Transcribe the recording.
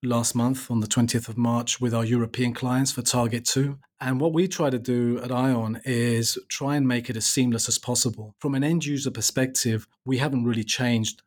last month on the 20th of March with our European clients for Target 2. And what we try to do at ION is try and make it as seamless as possible. From an end user perspective, we haven't really changed